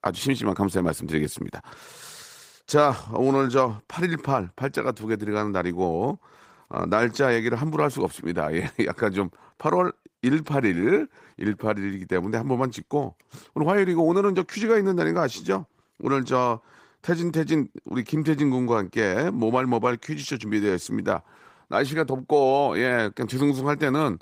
아주 심심한 감사의 말씀 드리겠습니다. 자, 오늘 저8 1 8, 8자가 두개 들어가는 날이고, 어, 날짜 얘기를 함부로 할 수가 없습니다. 예, 약간 좀 8월 18일, 18일이기 때문에 한 번만 짓고, 오늘 화요일이고, 오늘은 저 퀴즈가 있는 날인 거 아시죠? 오늘 저~ 태진 태진 우리 김태진 군과 함께 모발 모발 퀴즈쇼 준비되어 있습니다. 날씨가 덥고 예 그냥 뒤숭숭할 때는